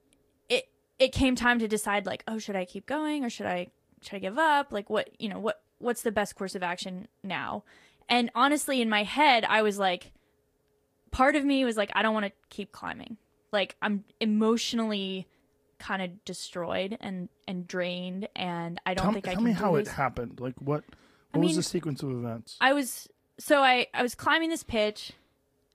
it it came time to decide like oh should i keep going or should i should i give up like what you know what what's the best course of action now and honestly in my head i was like part of me was like i don't want to keep climbing like I'm emotionally kind of destroyed and, and drained. And I don't tell think me, I tell can tell me how it happened. Like what, what was mean, the sequence of events? I was, so I, I was climbing this pitch